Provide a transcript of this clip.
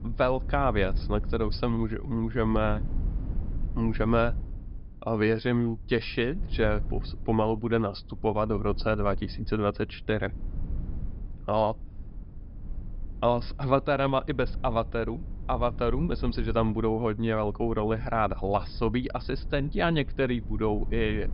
velká věc, na kterou se může, můžeme... můžeme a věřím těšit, že po, pomalu bude nastupovat v roce 2024. A, a s avatarama i bez avatarů. myslím si, že tam budou hodně velkou roli hrát hlasoví asistenti a některý budou i,